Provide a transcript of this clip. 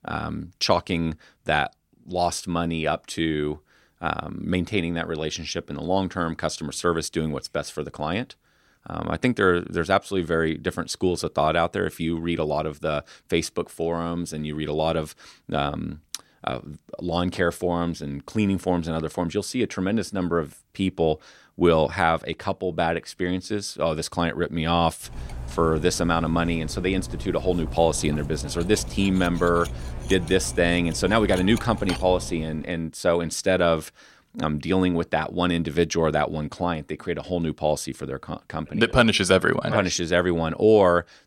um, chalking that lost money up to um, maintaining that relationship in the long term, customer service, doing what's best for the client. Um, I think there there's absolutely very different schools of thought out there. If you read a lot of the Facebook forums and you read a lot of um, uh, lawn care forums and cleaning forums and other forums, you'll see a tremendous number of people will have a couple bad experiences. Oh, this client ripped me off for this amount of money, and so they institute a whole new policy in their business. Or this team member did this thing, and so now we got a new company policy, and and so instead of I'm um, dealing with that one individual or that one client. They create a whole new policy for their co- company. That to, punishes everyone. Punishes right. everyone, or